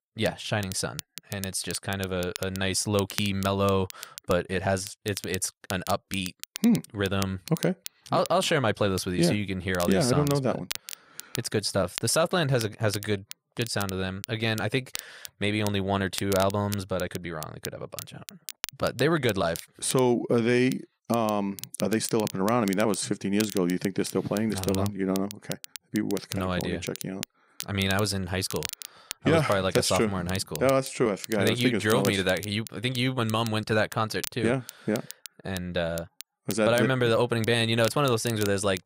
yeah, "Shining Sun," and it's just kind of a, a nice, low key, mellow, but it has it's it's an upbeat hmm. rhythm. Okay, I'll I'll share my playlist with you yeah. so you can hear all yeah, these songs. I don't know that one; it's good stuff. The Southland has a has a good good sound to them. Again, I think maybe only one or two albums, but I could be wrong. They could have a bunch out. But they were good life. So are they? Um, are they still up and around? I mean, that was fifteen years ago. Do You think they're still playing? They're still on. You don't know? Okay, It'd be worth kind no of idea checking out. I mean, I was in high school. I yeah, was probably like a sophomore true. in high school. No, that's true. I forgot. I think I was you drove me list. to that. You, I think you and mom went to that concert too. Yeah, yeah. And uh was that But the, I remember the opening band. You know, it's one of those things where there's like